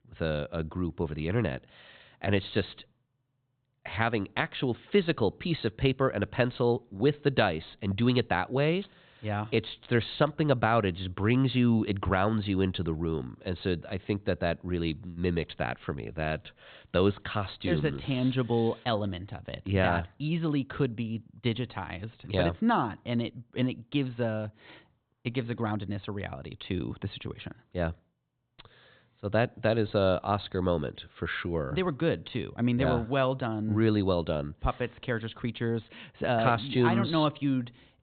with a, a group over the internet, and it's just having actual physical piece of paper and a pencil with the dice and doing it that way. Yeah. It's there's something about it just brings you it grounds you into the room. And so I think that that really mimicked that for me. That those costumes There's a tangible element of it yeah. that easily could be digitized yeah. but it's not and it and it gives a it gives a groundedness a reality to the situation. Yeah. So that that is a Oscar moment for sure. They were good too. I mean they yeah. were well done. Really well done. Puppets, characters, creatures, uh, costumes I don't know if you'd